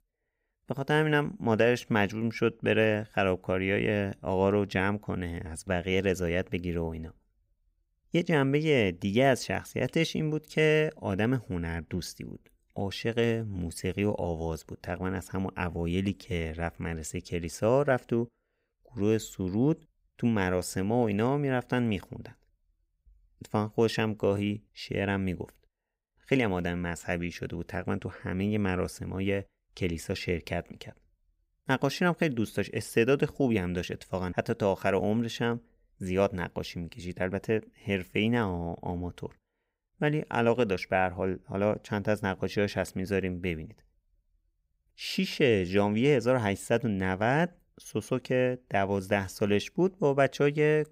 به خاطر مادرش مجبور می شد بره خرابکاری های آقا رو جمع کنه از بقیه رضایت بگیره و اینا یه جنبه دیگه از شخصیتش این بود که آدم هنر دوستی بود عاشق موسیقی و آواز بود تقریبا از همون اوایلی که رفت مدرسه کلیسا رفت و گروه سرود تو مراسم‌ها و اینا می‌رفتن می‌خوندن اتفاقا خوشم گاهی شعرم میگفت خیلی هم آدم مذهبی شده بود تقریبا تو همه مراسم های کلیسا شرکت میکرد نقاشی هم خیلی دوست داشت استعداد خوبی هم داشت اتفاقا حتی تا آخر عمرشم زیاد نقاشی میکشید البته حرفه ای نه آ... آماتور ولی علاقه داشت به حال حالا چند از نقاشی هاش هست میذاریم ببینید 6 ژانویه 1890 سوسو که دوازده سالش بود با بچه های